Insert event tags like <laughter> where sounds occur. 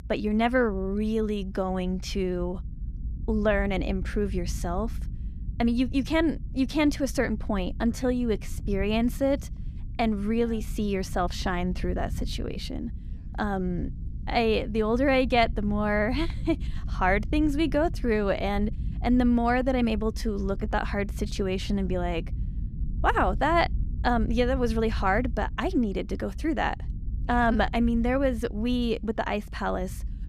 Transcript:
but you're never really going to learn and improve yourself. I mean, you you can you can to a certain point until you experience it and really see yourself shine through that situation. Yeah. Um, I the older I get, the more <laughs> hard things we go through and and the more that I'm able to look at that hard situation and be like, wow that um, yeah that was really hard but i needed to go through that um, i mean there was we with the ice palace